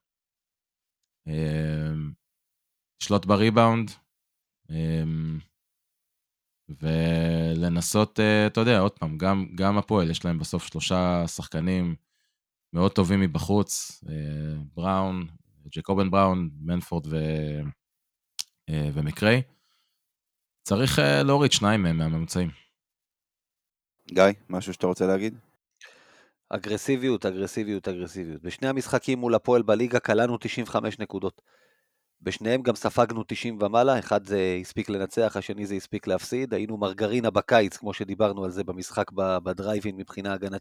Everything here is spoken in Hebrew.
לשלוט בריבאונד. ולנסות, אתה יודע, עוד פעם, גם, גם הפועל, יש להם בסוף שלושה שחקנים מאוד טובים מבחוץ, בראון, ג'קובן בראון, מנפורד ומקריי. צריך להוריד שניים מהממצאים. גיא, משהו שאתה רוצה להגיד? אגרסיביות, אגרסיביות, אגרסיביות. בשני המשחקים מול הפועל בליגה קלענו 95 נקודות. בשניהם גם ספגנו 90 ומעלה, אחד זה הספיק לנצח, השני זה הספיק להפסיד, היינו מרגרינה בקיץ, כמו שדיברנו על זה במשחק בדרייבין מבחינה